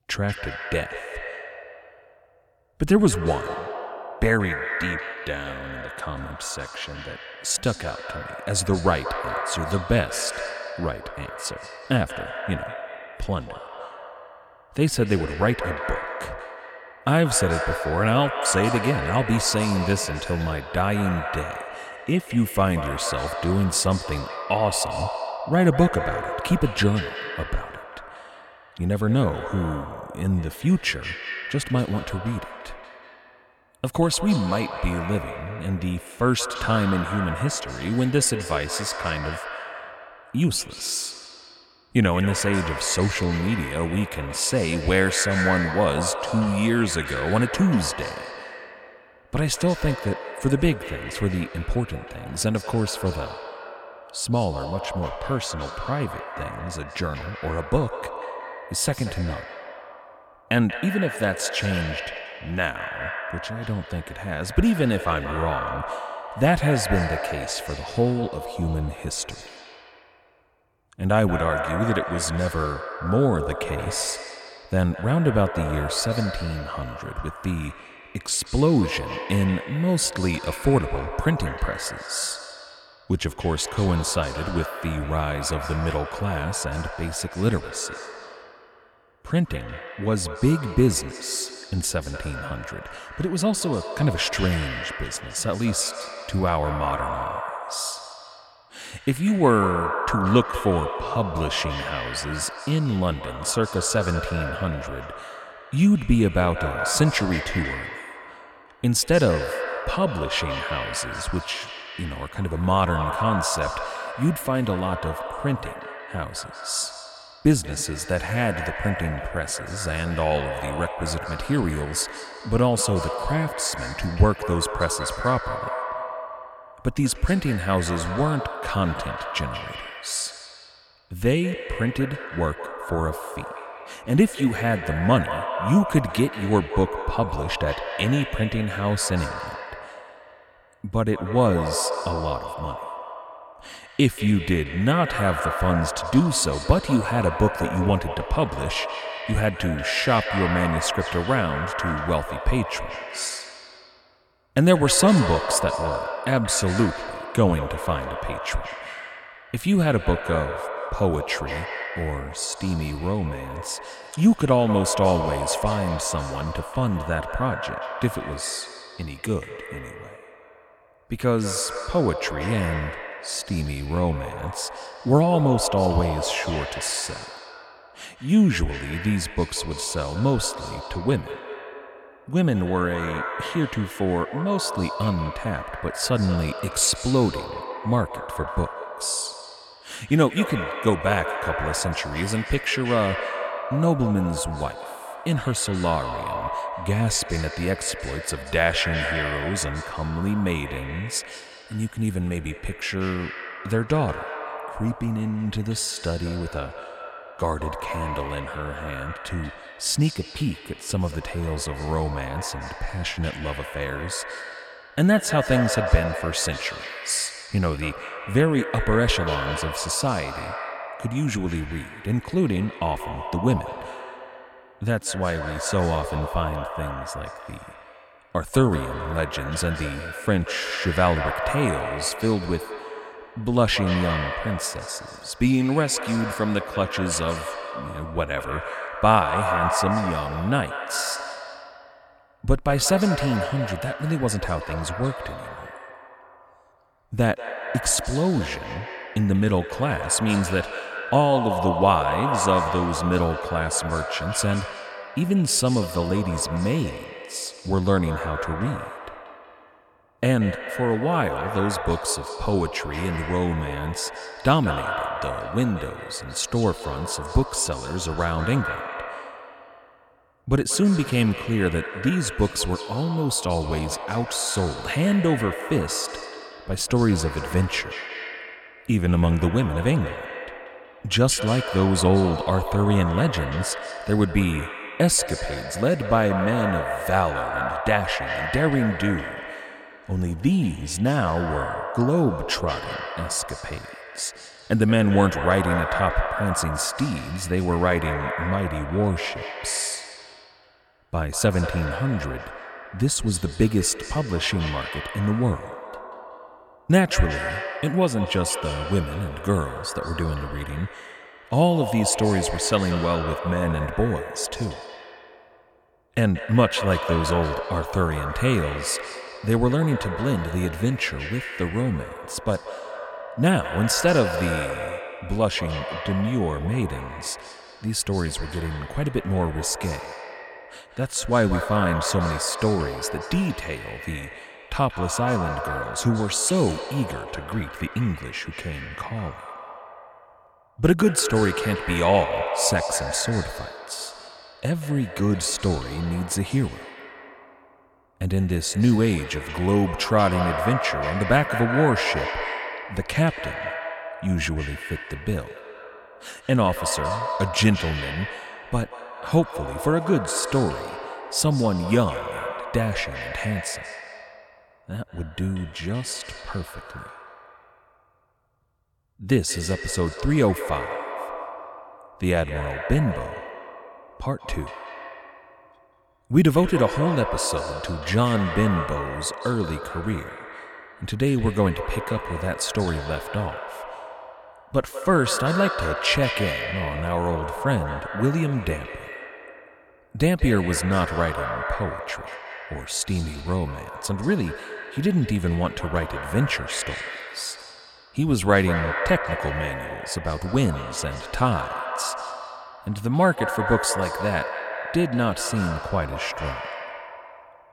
track to death. But there was one, buried deep down in the comment section, that stuck out to me as the right answer, the best right answer. After, you know, plunder. They said they would write a book. I've said it before, and I'll say it again. I'll be saying this until my dying day. If you find yourself doing something awesome, write a book about it. Keep a journal about it. You never know who, in the future, just might want to read it. Of course, we might be living in the first time in human history when this advice is kind of useless. You know, in this age of social media, we can say where someone was two years ago on a Tuesday. But I still think that for the big things, for the important things, and of course for the smaller, much more personal, private things, a journal or a book is second to none. And even if that's changed now, which I don't think it has, but even if I'm wrong, that has been the case for the whole of human history. And I would argue that it was never more the case than round about the year 1700 with the explosion in mostly affordable printing presses, which of course coincided with the rise of the middle class and basic literacy. Printing was big business in 1700, but it was also a kind of a strange business, at least to our modern eyes. If you were to look for publishing houses in London circa 1700, you'd be about a century too early. Instead of publishing houses, which, you know, are kind of a modern concept, you'd find a lot of printing houses. Businesses that had the printing presses and all of the requisite materials, but also the craftsmen to work those presses properly. But these printing houses weren't content generators. They printed work for a fee. And if you had the money, you could get your book published at any printing house in England. But it was a lot of money. If you did not have the funds to do so, but you had a book that you wanted to publish, you had to shop your manuscript around to wealthy patrons. And there were some books that were absolutely going to find a patron. If you had a book of poetry or steamy romance, you could almost always find someone to fund that project, if it was any good, anyway. Because poetry and steamy romance were almost always sure to sell. Usually these books would sell mostly to women. Women were a heretofore mostly untapped but suddenly exploding market for books. You know, you can go back a couple of centuries and picture a nobleman's wife in her solarium, gasping at the exploits of dashing heroes and comely maidens, and you can even maybe picture their daughter creeping into the study with a Guarded candle in her hand to sneak a peek at some of the tales of romance and passionate love affairs. And that's how things had been for centuries. You know, the very upper echelons of society could usually read, including, often, the women. That's why we so often find things like the Arthurian legends and the French chivalric tales filled with. Blushing young princesses being rescued from the clutches of you know, whatever by handsome young knights. But by 1700, that really wasn't how things worked anymore. That explosion in the middle class means that all of the wives of those middle class merchants and even some of the ladies' maids were learning how to read and for a while those books of poetry and romance dominated the windows and storefronts of booksellers around england but it soon became clear that these books were almost always outsold hand over fist by stories of adventure even among the women of england just like those old arthurian legends there would be escapades led by men of valour and dashing and daring do only these now were globe-trotting escapades, and the men weren't riding atop prancing steeds, they were riding mighty warships. By 1700, this was the biggest publishing market in the world. Naturally, it wasn't just the women and girls that were doing the reading. All of these stories were selling well with men and boys, too. And much like those old Arthurian tales, they were learning to blend the adventure with the romance, but now, instead of the blushing, demure maidens, these stories were getting quite a bit more risque. That's why we find so many stories that detail the topless island girls who were so eager to greet the English who came calling. But a good story can't be all sex and sword fights, every good story needs a hero. And in this new age of globe trotting adventure on the back of a warship, the captain usually fit the bill. An officer, a gentleman, but hopefully, for a good story, someone young and dashing and handsome. That would do just perfectly. This is Episode 305 THE ADMIRAL BINBOW, Part Two. We devoted a whole episode to John Benbow's early career, and today we're going to pick up where that story left off. But first, I'd like to check in on our old friend William Dampier. Dampier was not writing poetry or steamy romance, and really, he didn't even want to write adventure stories. He was writing technical manuals about winds and tides, and the market for books like that. Did not seem quite as strong.